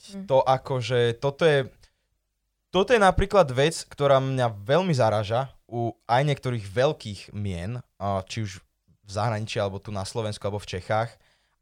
Hm. To akože, toto je, toto je napríklad vec, ktorá mňa veľmi zaraža u aj niektorých veľkých mien, či už v zahraničí, alebo tu na Slovensku, alebo v Čechách.